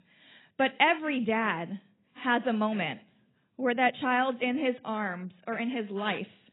but every dad has a moment where that child's in his arms or in his life